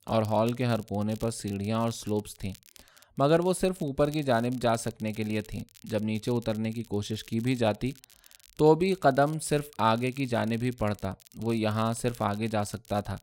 اور ہال کے ہر کونے پر سیڑھیاں اور سلوپس تھیں مگر وہ صرف اوپر کی جانب جا سکنے کے لیے تھیں جب نیچے اترنے کی کوشش کی بھی جاتی تو بھی قدم صرف آگے کی جانب ہی پڑتا وہ یہاں صرف آگے جا سکتا تھا